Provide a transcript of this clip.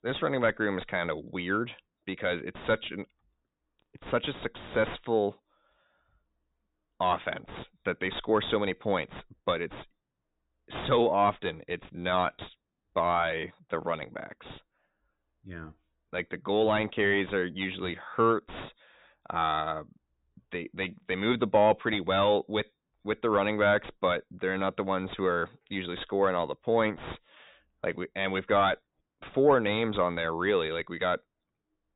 this running back room is kind of weird because it's such an it's such a successful offense that they score so many points but it's so often it's not by the running backs yeah like the goal line carries are usually hurts uh they they they move the ball pretty well with with the running backs but they're not the ones who are usually scoring all the points like we and we've got four names on there really like we got